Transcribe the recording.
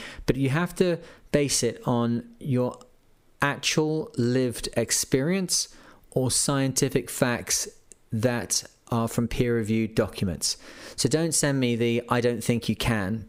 But you have to base it on your actual lived experience or scientific facts that are from peer-reviewed documents so don't send me the i don't think you can